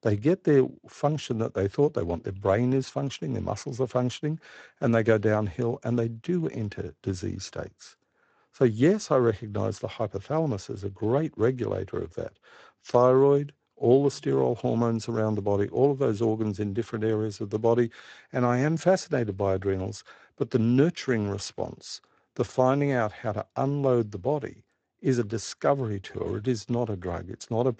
They get their function that they thought they want, their brain is functioning, their muscles are functioning, and they go downhill and they do enter disease states. So yes, I recognize the hypothalamus as a great regulator of that. Thyroid, all the steroid hormones around the body, all of those organs in different areas of the body, and I am fascinated by adrenals. But the nurturing response, the finding out how to unload the body, is a discovery tour. It is not a drug. It's not a